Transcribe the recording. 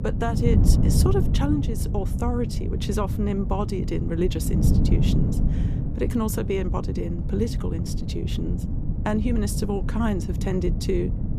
But that it, it sort of challenges authority, which is often embodied in religious institutions, but it can also be embodied in political institutions. And humanists of all kinds have tended to